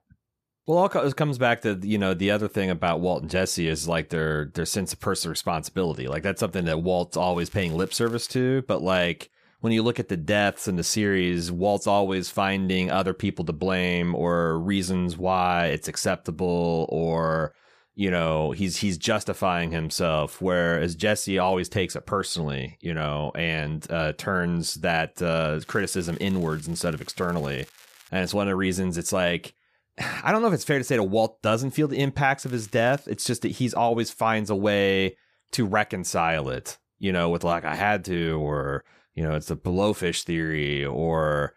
Well, it all comes back to you know the other thing about Walt and Jesse is like their their sense of personal responsibility. Like that's something that Walt's always paying lip service to, but like. When you look at the deaths in the series, Walt's always finding other people to blame or reasons why it's acceptable or, you know, he's he's justifying himself, whereas Jesse always takes it personally, you know, and uh, turns that uh, criticism inwards instead of externally. And it's one of the reasons it's like, I don't know if it's fair to say that Walt doesn't feel the impacts of his death. It's just that he's always finds a way to reconcile it, you know, with like, I had to or you know it's a blowfish theory or